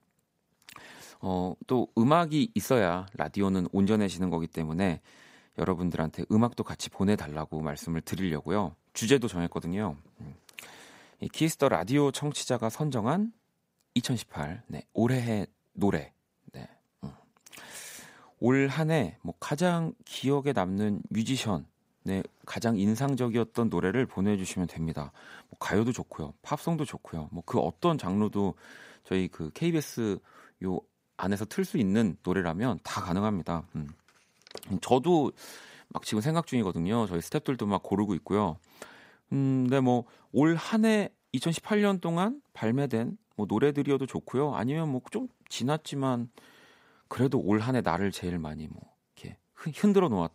어, 또 음악이 있어야 라디오는 온전해지는 거기 때문에 여러분들한테 음악도 같이 보내달라고 말씀을 드리려고요. 주제도 정했거든요. 키스터 라디오 청취자가 선정한 2018 올해의 노래. 올한해 가장 기억에 남는 뮤지션. 네 가장 인상적이었던 노래를 보내주시면 됩니다. 뭐 가요도 좋고요, 팝송도 좋고요. 뭐그 어떤 장르도 저희 그 KBS 요 안에서 틀수 있는 노래라면 다 가능합니다. 음. 저도 막 지금 생각 중이거든요. 저희 스태프들도 막 고르고 있고요. 음, 근뭐올 네, 한해 2018년 동안 발매된 뭐 노래들이어도 좋고요. 아니면 뭐좀 지났지만 그래도 올 한해 나를 제일 많이 뭐. 흔들어